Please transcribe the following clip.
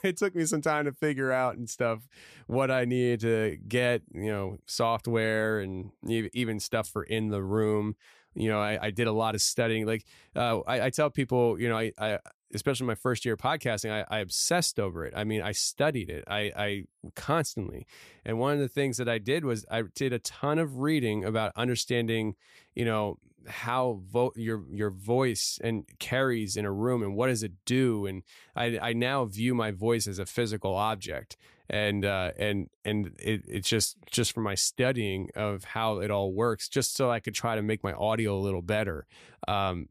it took me some time to figure out and stuff what I needed to get, you know, software and even stuff for in the room you know I, I did a lot of studying like uh, I, I tell people you know I, I especially my first year of podcasting I, I obsessed over it i mean i studied it I, I constantly and one of the things that i did was i did a ton of reading about understanding you know how vo- your your voice and carries in a room and what does it do and i, I now view my voice as a physical object and uh and and it's it just just for my studying of how it all works just so i could try to make my audio a little better um,